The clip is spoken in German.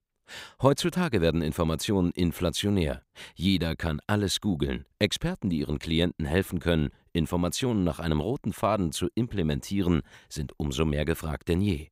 Heutzutage werden Informationen inflationär. Jeder kann alles googeln. Experten, die ihren Klienten helfen können, Informationen nach einem roten Faden zu implementieren, sind umso mehr gefragt denn je.